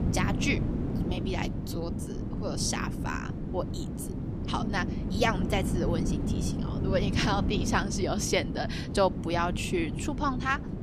家具，maybe 来桌子或者沙发或者椅子。好，那一样我们再次的温馨提醒哦，如果你看到地上是有线的，就不要去触碰它。嗯